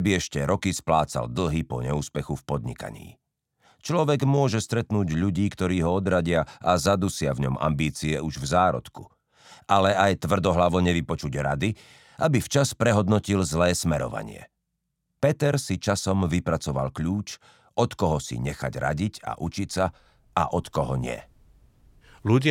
by ešte roky splácal dlhy po neúspechu v podnikaní. Človek môže stretnúť ľudí, ktorí ho odradia a zadusia v ňom ambície už v zárodku. Ale aj tvrdohlavo nevypočuť rady, aby včas prehodnotil zlé smerovanie. Peter si časom vypracoval kľúč, od koho si nechať radiť a učiť sa a od koho nie.